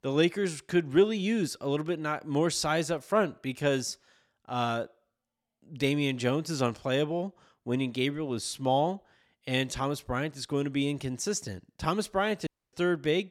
The Lakers could really use a little bit not more size up front because. Uh, Damian Jones is unplayable. Winning Gabriel is small. And Thomas Bryant is going to be inconsistent. Thomas Bryant third big.